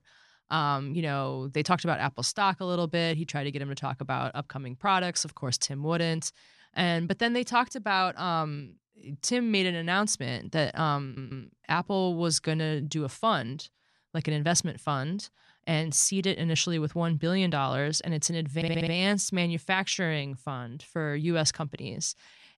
um, you know, they talked about Apple stock a little bit. He tried to get him to talk about upcoming products. Of course, Tim wouldn't. And but then they talked about, um, Tim made an announcement that, um, Apple was going to do a fund, like an investment fund and seed it initially with $1 billion and it's an advanced manufacturing fund for u.s companies